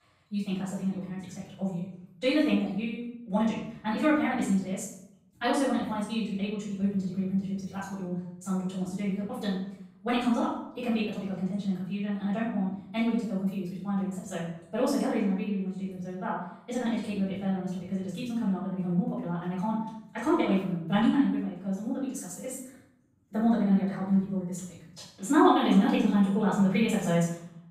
you think that's the thing that your parents expect of you. Do the thing that you want to do. And if you're a parent listening to this, I also want to advise you to be able to be open to degree apprenticeships if that's what you're son or daughter wants to do because often when it comes up it can be a topic of contention and confusion and i don't want anybody to feel confused which is why i'm doing this episode but also the other reason i really really wanted to do this episode as well is to kind of educate you a bit further on this topic because it just keeps on coming up and they're becoming more popular and i can't i can't get away from them but i mean that in a good way because the more that we discuss this the more that we're going to be able to help young people with this topic so, now what I'm going to do is I'm going to take some time to call out some of the previous episodes